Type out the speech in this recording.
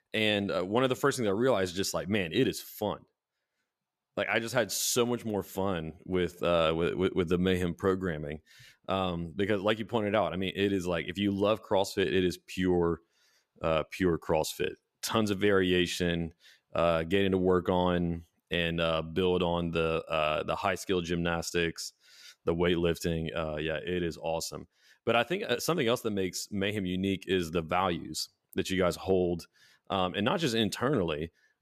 And uh, one of the first things I realized is just like, man, it is fun. Like, I just had so much more fun with uh, with, with, with the Mayhem programming. Um, because like you pointed out i mean it is like if you love crossfit it is pure uh pure crossfit tons of variation uh getting to work on and uh build on the uh the high skill gymnastics the weightlifting uh yeah it is awesome but i think uh, something else that makes mayhem unique is the values that you guys hold um and not just internally